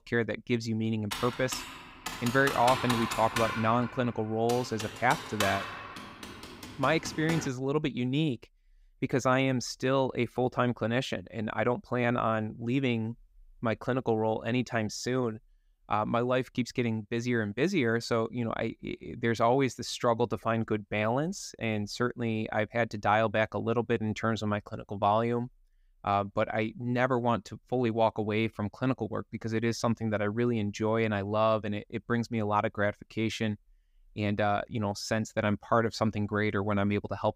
that gives you meaning and purpose. And very often we talk about non clinical roles as a path to that. My experience is a little bit unique because I am still a full time clinician and I don't plan on leaving my clinical role anytime soon. Uh, my life keeps getting busier and busier so you know i, I there's always the struggle to find good balance and certainly i've had to dial back a little bit in terms of my clinical volume uh, but i never want to fully walk away from clinical work because it is something that i really enjoy and i love and it, it brings me a lot of gratification and uh, you know sense that i'm part of something greater when i'm able to